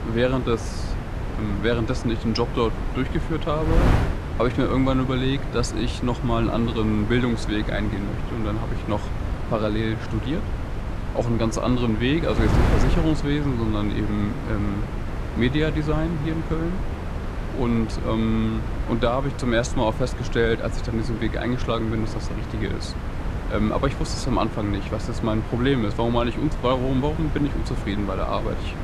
währenddessen, währenddessen ich den Job dort durchgeführt habe, habe ich mir irgendwann überlegt, dass ich nochmal einen anderen Bildungsweg eingehen möchte. Und dann habe ich noch parallel studiert. Auch einen ganz anderen Weg, also jetzt nicht Versicherungswesen, sondern eben ähm, Mediadesign hier in Köln. Und, ähm, und da habe ich zum ersten Mal auch festgestellt, als ich dann diesen Weg eingeschlagen bin, dass das der das richtige ist. Ähm, aber ich wusste es am Anfang nicht, was jetzt mein Problem ist. Warum, ich unzuf- warum, warum bin ich unzufrieden bei der Arbeit? Ich